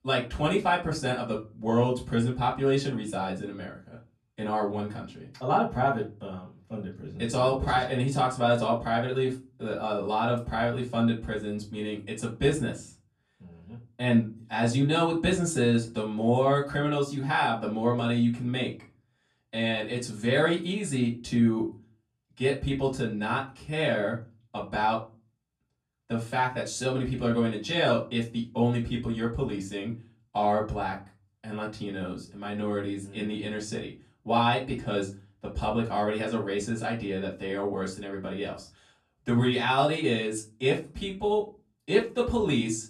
like twenty five percent of the world's prison population resides in America, in our one country. A lot of private, um, funded prisons. It's all private, is- and he talks about it's all privately. A lot of privately funded prisons, meaning it's a business. Mm-hmm. And as you know, with businesses, the more criminals you have, the more money you can make. And it's very easy to get people to not care about the fact that so many people are going to jail if the only people you're policing are black and latinos and minorities mm-hmm. in the inner city why because the public already has a racist idea that they are worse than everybody else the reality is if people if the police